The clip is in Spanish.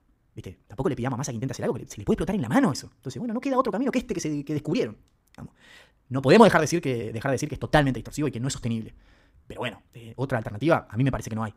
Viste, tampoco le pidamos a más que intente hacer algo que le, se le puede explotar en la mano eso. Entonces, bueno, no queda otro camino que este que, se, que descubrieron. Vamos. No podemos dejar de, decir que, dejar de decir que es totalmente distorsivo y que no es sostenible. Pero bueno. Eh, otra alternativa A mí me parece que no hay